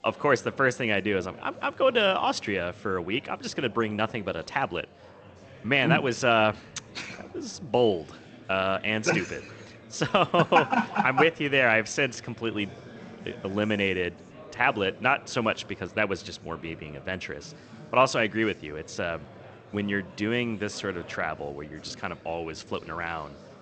of course the first thing i do is I'm, I'm going to austria for a week i'm just gonna bring nothing but a tablet man that was uh that was bold uh and stupid so i'm with you there i've since completely eliminated Tablet, not so much because that was just more me being adventurous, but also I agree with you. It's uh, when you're doing this sort of travel where you're just kind of always floating around.